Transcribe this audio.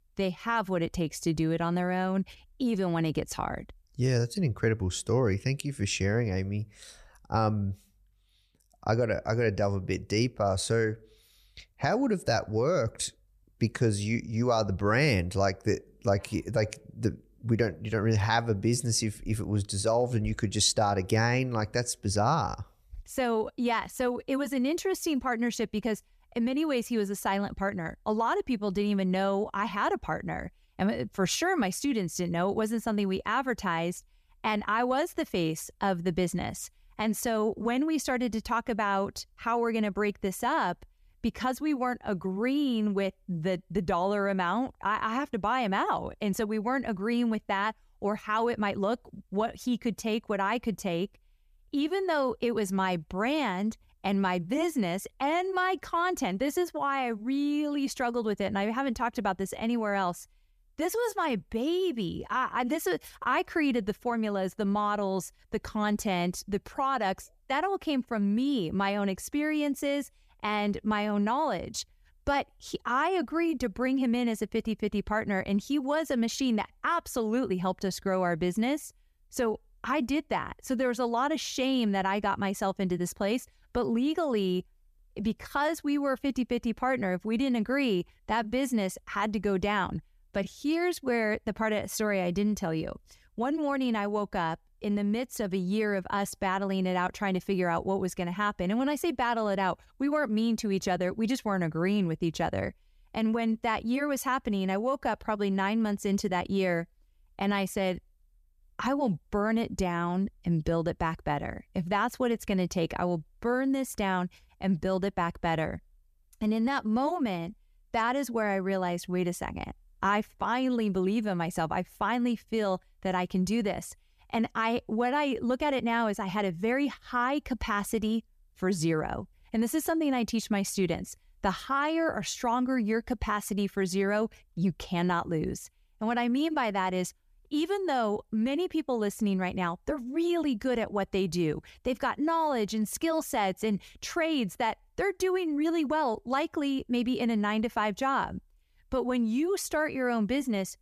they have what it takes to do it on their own even when it gets hard. Yeah, that's an incredible story. Thank you for sharing, Amy. Um I gotta, I gotta delve a bit deeper. So, how would have that worked? Because you, you are the brand. Like the, like, like the. We don't, you don't really have a business if, if it was dissolved and you could just start again. Like that's bizarre. So yeah, so it was an interesting partnership because in many ways he was a silent partner. A lot of people didn't even know I had a partner, and for sure my students didn't know. It wasn't something we advertised, and I was the face of the business. And so, when we started to talk about how we're going to break this up, because we weren't agreeing with the, the dollar amount, I, I have to buy him out. And so, we weren't agreeing with that or how it might look, what he could take, what I could take, even though it was my brand and my business and my content. This is why I really struggled with it. And I haven't talked about this anywhere else. This was my baby. I, I, this was, I created the formulas, the models, the content, the products. That all came from me, my own experiences, and my own knowledge. But he, I agreed to bring him in as a 50 50 partner, and he was a machine that absolutely helped us grow our business. So I did that. So there was a lot of shame that I got myself into this place. But legally, because we were a 50 50 partner, if we didn't agree, that business had to go down. But here's where the part of that story I didn't tell you. One morning, I woke up in the midst of a year of us battling it out, trying to figure out what was going to happen. And when I say battle it out, we weren't mean to each other. We just weren't agreeing with each other. And when that year was happening, I woke up probably nine months into that year and I said, I will burn it down and build it back better. If that's what it's going to take, I will burn this down and build it back better. And in that moment, that is where I realized, wait a second. I finally believe in myself. I finally feel that I can do this. And I what I look at it now is I had a very high capacity for zero. And this is something I teach my students. The higher or stronger your capacity for zero, you cannot lose. And what I mean by that is even though many people listening right now they're really good at what they do. They've got knowledge and skill sets and trades that they're doing really well, likely maybe in a 9 to 5 job. But when you start your own business,